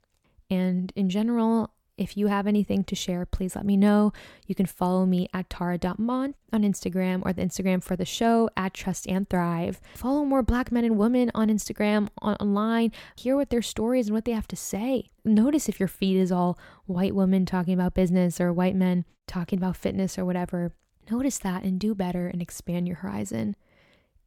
And in general, if you have anything to share, please let me know. You can follow me at Tara.Mont on Instagram or the Instagram for the show at Trust and Thrive. Follow more Black men and women on Instagram on- online. Hear what their stories and what they have to say. Notice if your feed is all white women talking about business or white men talking about fitness or whatever. Notice that and do better and expand your horizon.